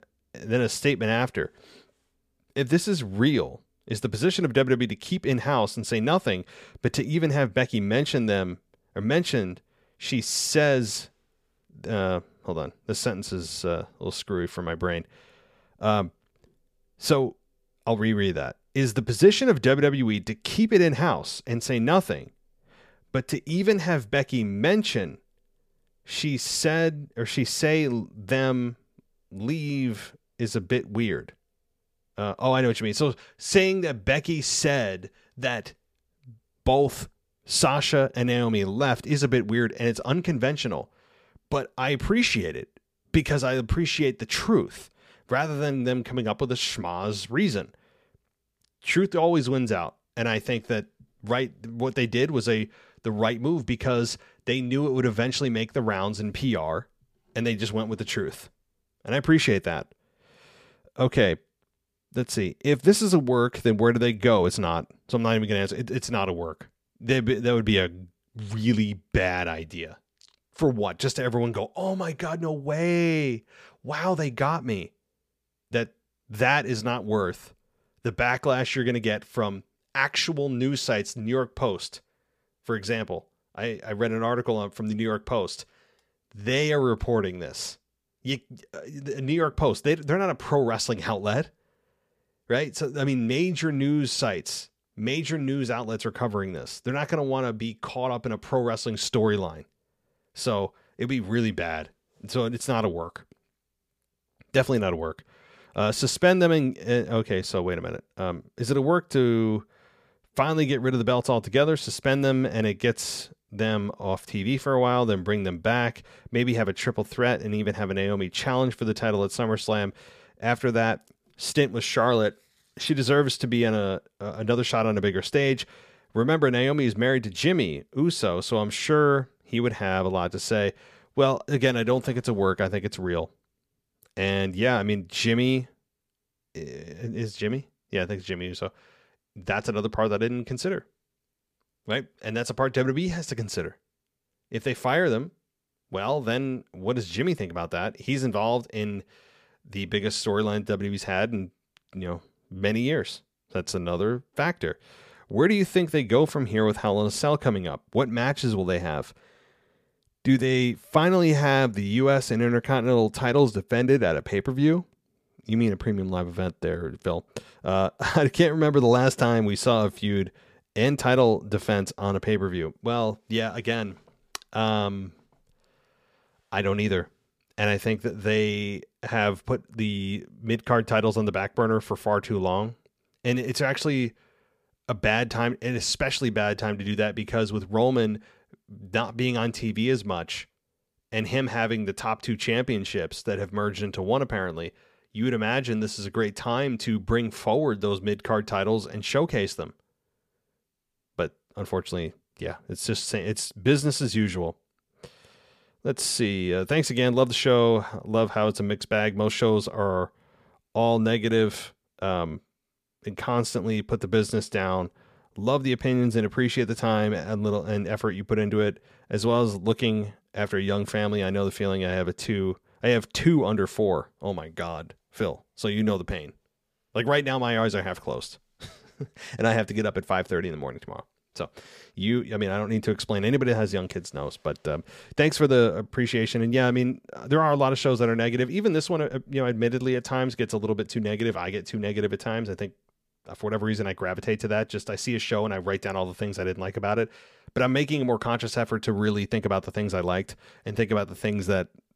then a statement after. If this is real, is the position of WWE to keep in-house and say nothing, but to even have Becky mention them or mentioned she says... Uh, hold on. This sentence is uh, a little screwy for my brain. Um, so I'll reread that. Is the position of WWE to keep it in-house and say nothing, but to even have Becky mention... She said, or she say them leave is a bit weird. Uh, oh, I know what you mean. So saying that Becky said that both Sasha and Naomi left is a bit weird, and it's unconventional. But I appreciate it because I appreciate the truth rather than them coming up with a schmazz reason. Truth always wins out, and I think that right, what they did was a the right move because they knew it would eventually make the rounds in PR and they just went with the truth. And I appreciate that. Okay. Let's see. If this is a work, then where do they go? It's not. So I'm not even gonna answer. It, it's not a work. Be, that would be a really bad idea. For what? Just to everyone go, oh my God, no way. Wow, they got me. That that is not worth the backlash you're gonna get from actual news sites, New York Post for example, I, I read an article from the New York Post. They are reporting this. You, uh, New York Post—they they're not a pro wrestling outlet, right? So I mean, major news sites, major news outlets are covering this. They're not going to want to be caught up in a pro wrestling storyline. So it'd be really bad. So it's not a work. Definitely not a work. Uh, suspend them and uh, okay. So wait a minute. Um, is it a work to? Finally, get rid of the belts altogether, suspend them, and it gets them off TV for a while. Then bring them back. Maybe have a triple threat, and even have a Naomi challenge for the title at SummerSlam. After that stint with Charlotte, she deserves to be in a, a another shot on a bigger stage. Remember, Naomi is married to Jimmy Uso, so I'm sure he would have a lot to say. Well, again, I don't think it's a work. I think it's real. And yeah, I mean, Jimmy is Jimmy. Yeah, I think it's Jimmy Uso that's another part that I didn't consider. Right? And that's a part WWE has to consider. If they fire them, well, then what does Jimmy think about that? He's involved in the biggest storyline WWE's had in, you know, many years. That's another factor. Where do you think they go from here with Hell in a Cell coming up? What matches will they have? Do they finally have the US and Intercontinental titles defended at a pay-per-view? You mean a premium live event there, Phil? Uh I can't remember the last time we saw a feud and title defense on a pay-per-view. Well, yeah, again. Um I don't either. And I think that they have put the mid card titles on the back burner for far too long. And it's actually a bad time, an especially bad time to do that because with Roman not being on TV as much and him having the top two championships that have merged into one apparently. You would imagine this is a great time to bring forward those mid card titles and showcase them, but unfortunately, yeah, it's just it's business as usual. Let's see. Uh, thanks again. Love the show. Love how it's a mixed bag. Most shows are all negative um, and constantly put the business down. Love the opinions and appreciate the time and little and effort you put into it, as well as looking after a young family. I know the feeling. I have a two. I have two under four. Oh my god phil so you know the pain like right now my eyes are half closed and i have to get up at 5.30 in the morning tomorrow so you i mean i don't need to explain anybody that has young kids knows but um, thanks for the appreciation and yeah i mean there are a lot of shows that are negative even this one you know admittedly at times gets a little bit too negative i get too negative at times i think for whatever reason i gravitate to that just i see a show and i write down all the things i didn't like about it but i'm making a more conscious effort to really think about the things i liked and think about the things that